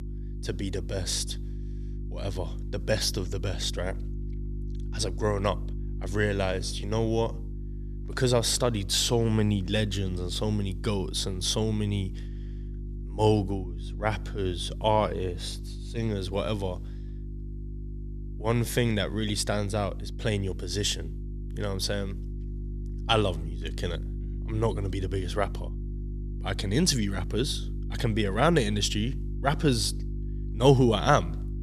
to be the best whatever, the best of the best, right? As I've grown up, I've realised, you know what? Because I've studied so many legends and so many goats and so many moguls, rappers, artists, singers, whatever. One thing that really stands out is playing your position. You know what I'm saying? I love music, innit? Mm-hmm. I'm not going to be the biggest rapper. But I can interview rappers. I can be around the industry. Rappers know who I am.